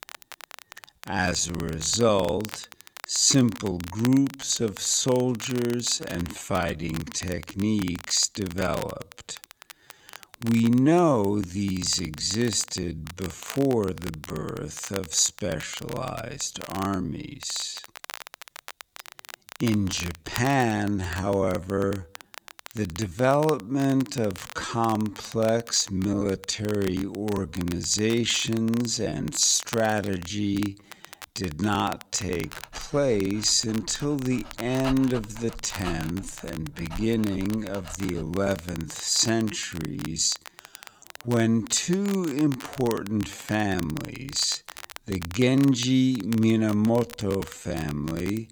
As a result, simple groups of soldiers and fighting techniques developed. We know these existed before the birth of specialized armies. In Japan, however, the development of complex military organizations and strategy did not take place until the end of the 10th and beginning of the 11th centuries, when two important families, the Genji Minamoto family